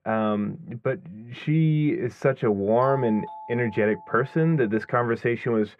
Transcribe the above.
um, but she is such a warm and energetic person that this conversation was